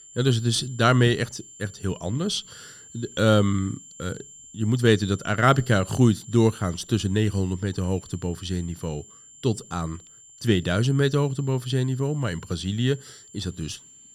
Ja, dus het is daarmee echt echt heel anders. De, um, uh, je moet weten dat Arabica groeit doorgaans tussen 900 meter hoogte boven zeeniveau tot aan 2000 meter hoogte boven zeeniveau, maar in Brazilië is dat dus